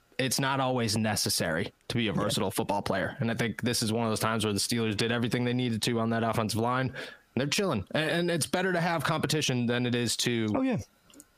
it's not always necessary to be a versatile yeah. football player. And I think this is one of those times where the Steelers did everything they needed to on that offensive line. And they're chilling. And, and it's better to have competition than it is to, oh yeah,